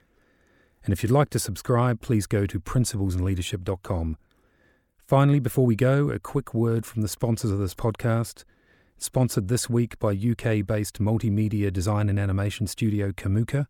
and if you'd like to subscribe please go to principlesandleadership.com finally before we go a quick word from the sponsors of this podcast it's sponsored this week by UK based multimedia design and animation studio Kamuka